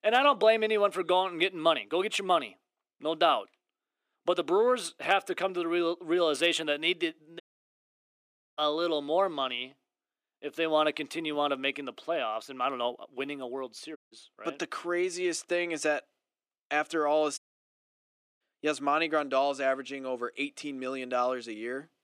And I don't blame anyone for going and getting money. Go get your money, no doubt. But the Brewers have to come to the realization that they a little more money if they want to continue on to making the playoffs and, I don't know, winning a World Series. Right? But the craziest thing is that after all is yes, Monty Grandal is averaging over $18 million a year